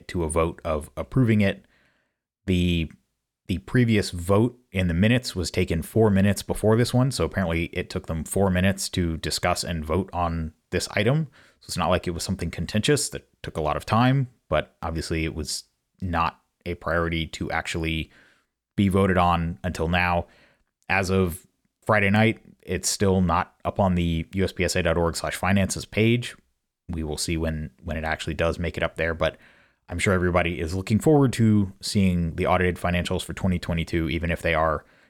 to a vote of approving it, the the previous vote in the minutes was taken 4 minutes before this one so apparently it took them 4 minutes to discuss and vote on this item so it's not like it was something contentious that took a lot of time but obviously it was not a priority to actually be voted on until now as of friday night it's still not up on the uspsa.org/finances page we will see when when it actually does make it up there but I'm sure everybody is looking forward to seeing the audited financials for 2022 even if they are